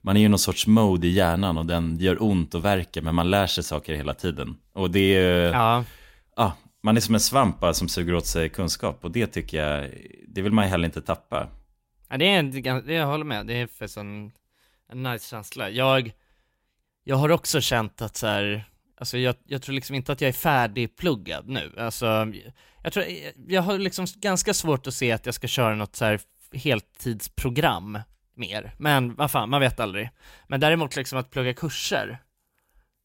man är ju i någon sorts mode i hjärnan och den gör ont och verkar. men man lär sig saker hela tiden. Och det är ju, ja. Ja, man är som en svampa som suger åt sig kunskap och det tycker jag, det vill man ju heller inte tappa. Ja det är det jag det håller med, det är för sån en nice känsla. Jag, jag har också känt att så här, alltså jag, jag tror liksom inte att jag är färdig pluggad nu. Alltså, jag tror, jag har liksom ganska svårt att se att jag ska köra något så här heltidsprogram mer. Men vad fan, man vet aldrig. Men däremot liksom att plugga kurser,